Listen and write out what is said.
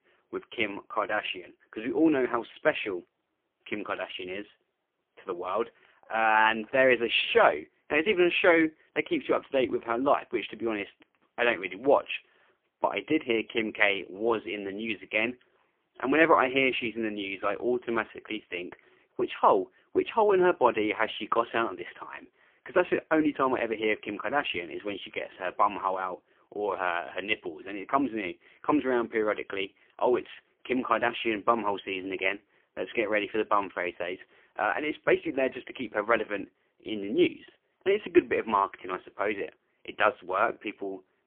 with Kim Kardashian because we all know how special Kim Kardashian is to the world. And there is a show. Now, there's even a show that keeps you up to date with her life, which to be honest, I don't really watch. But I did hear Kim K was in the news again and whenever i hear she's in the news i automatically think which hole which hole in her body has she got out of this time because that's the only time i ever hear of kim kardashian is when she gets her bum hole out or her, her nipples and it comes in, it comes around periodically oh it's kim kardashian bum hole season again let's get ready for the bum face uh, and it's basically there just to keep her relevant in the news and it's a good bit of marketing i suppose it it does work people